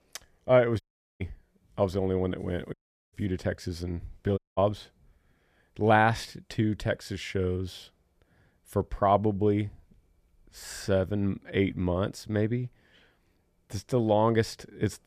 Uh it was I was the only one that went. We Beauty Texas and Billy Bob's the last two Texas shows for probably seven, eight months, maybe. It's the longest, It's